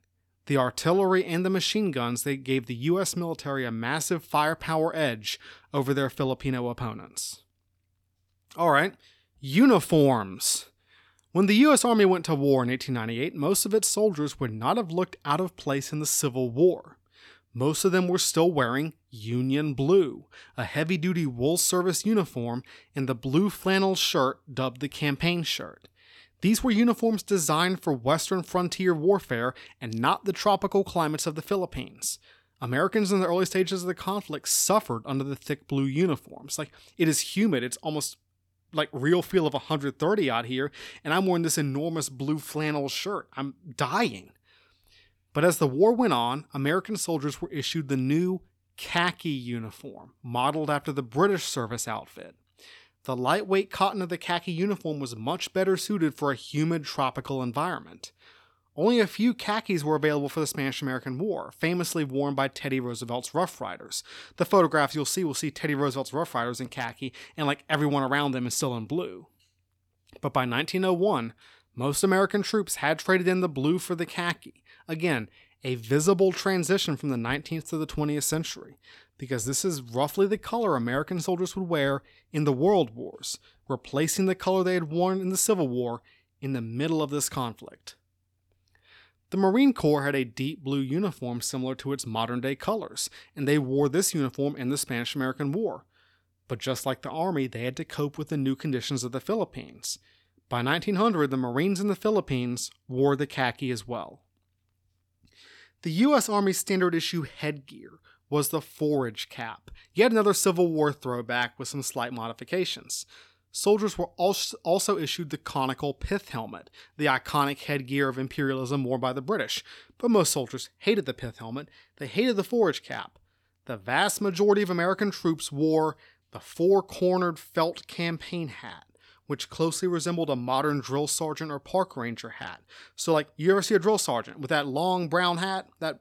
The artillery and the machine guns they gave the U.S. military a massive firepower edge over their Filipino opponents. All right, uniforms. When the US Army went to war in 1898, most of its soldiers would not have looked out of place in the Civil War. Most of them were still wearing Union Blue, a heavy duty wool service uniform, and the blue flannel shirt dubbed the Campaign Shirt. These were uniforms designed for Western frontier warfare and not the tropical climates of the Philippines. Americans in the early stages of the conflict suffered under the thick blue uniforms. Like, it is humid, it's almost like, real feel of 130 out here, and I'm wearing this enormous blue flannel shirt. I'm dying. But as the war went on, American soldiers were issued the new khaki uniform, modeled after the British service outfit. The lightweight cotton of the khaki uniform was much better suited for a humid tropical environment. Only a few khakis were available for the Spanish American War, famously worn by Teddy Roosevelt's Rough Riders. The photographs you'll see will see Teddy Roosevelt's Rough Riders in khaki, and like everyone around them is still in blue. But by 1901, most American troops had traded in the blue for the khaki. Again, a visible transition from the 19th to the 20th century, because this is roughly the color American soldiers would wear in the World Wars, replacing the color they had worn in the Civil War in the middle of this conflict. The Marine Corps had a deep blue uniform similar to its modern day colors, and they wore this uniform in the Spanish American War. But just like the Army, they had to cope with the new conditions of the Philippines. By 1900, the Marines in the Philippines wore the khaki as well. The U.S. Army's standard issue headgear was the forage cap, yet another Civil War throwback with some slight modifications. Soldiers were also issued the conical pith helmet, the iconic headgear of imperialism worn by the British. But most soldiers hated the pith helmet. They hated the forage cap. The vast majority of American troops wore the four cornered felt campaign hat, which closely resembled a modern drill sergeant or park ranger hat. So, like, you ever see a drill sergeant with that long brown hat, that